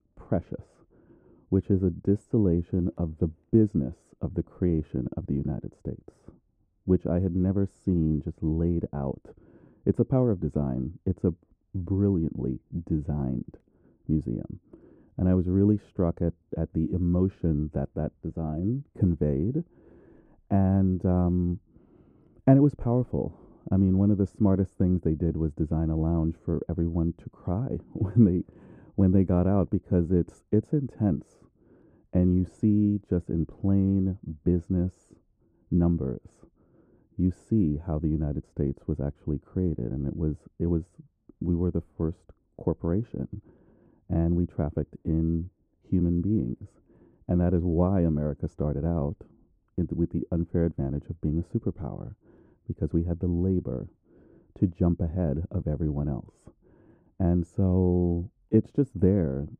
precious, which is a distillation of the business of the creation of the United States, which I had never seen just laid out. It's a power of design. It's a brilliantly designed museum. And I was really struck at at the emotion that that design conveyed. And, um, and it was powerful. I mean, one of the smartest things they did was design a lounge for everyone to cry when they, when they got out because it's, it's intense. And you see, just in plain business numbers, you see how the United States was actually created. And it was, it was we were the first corporation, and we trafficked in human beings. And that is why America started out. With the unfair advantage of being a superpower because we had the labor to jump ahead of everyone else. And so it's just there,